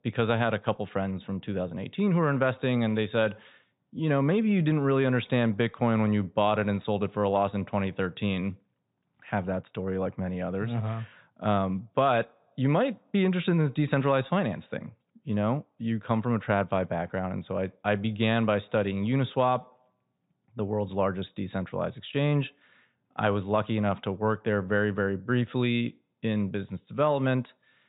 because i had a couple friends from 2018 who were investing and they said you know, maybe you didn't really understand Bitcoin when you bought it and sold it for a loss in 2013. Have that story like many others. Uh-huh. Um, but you might be interested in this decentralized finance thing. You know, you come from a TradFi background. And so I, I began by studying Uniswap, the world's largest decentralized exchange. I was lucky enough to work there very, very briefly in business development.